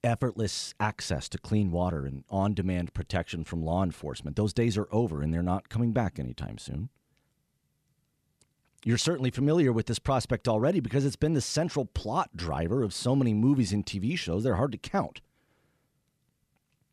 effortless access to clean water and on demand protection from law enforcement, those days are over and they're not coming back anytime soon. You're certainly familiar with this prospect already, because it's been the central plot driver of so many movies and TV shows. They're hard to count.